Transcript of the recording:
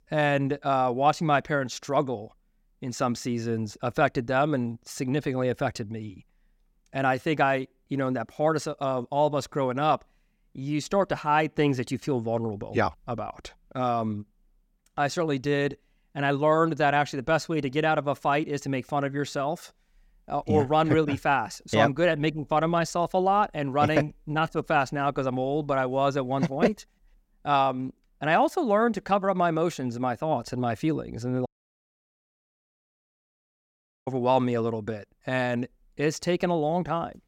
and uh, watching my parents struggle in some seasons affected them and significantly affected me and i think i you know in that part of, of all of us growing up you start to hide things that you feel vulnerable yeah. about um, i certainly did and i learned that actually the best way to get out of a fight is to make fun of yourself uh, or yeah. run really fast so yeah. i'm good at making fun of myself a lot and running not so fast now cuz i'm old but i was at one point um, and i also learned to cover up my emotions and my thoughts and my feelings and like overwhelmed me a little bit and it's taken a long time